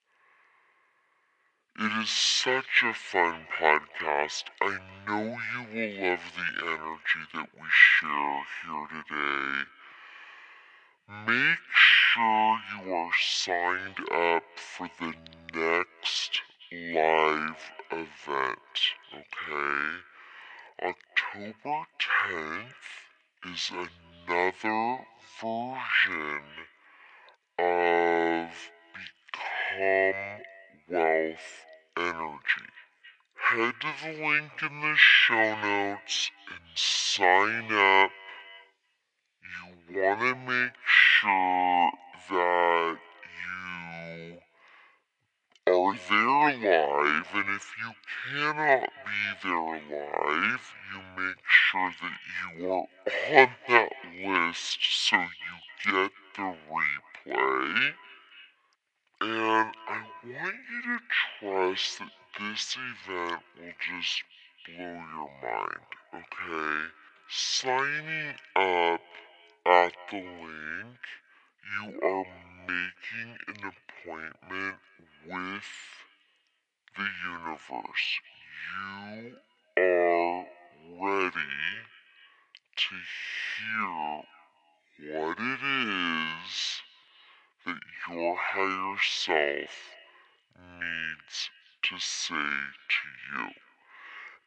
It is such a fun podcast. I know you will love the energy that we share here today. Make sure you are signed up for the next live event, okay? October 10th is another version of become wealth energy. Head to the link in the show notes and sign up. You want to make sure that you are there live and if you cannot be there live, you make sure that you are on that list so you get the replay. And I want you to trust that this event will just blow your mind, okay? Signing up at the link, you are making an appointment with the universe. You are ready to hear what it is that your higher self needs to say to you